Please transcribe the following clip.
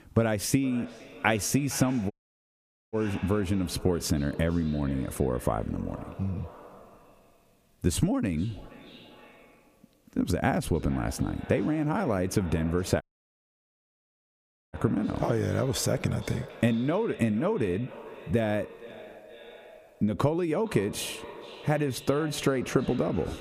but I see I see some version version of Sports Center every morning at four or five in the morning. Mm. This morning. It was an ass whooping last night. They ran highlights of Denver, Sacramento. Oh, yeah, that was second, I think. And, not- and noted that Nikola Jokic had his third straight triple double.